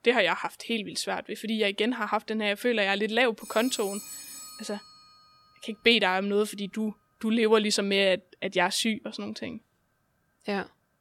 Det har jeg haft helt vildt svært ved, fordi jeg igen har haft den her, jeg føler, jeg er lidt lav på kontoen. Altså, jeg kan ikke bede dig om noget, fordi du, du lever ligesom med, at, at jeg er syg og sådan nogle ting. Ja.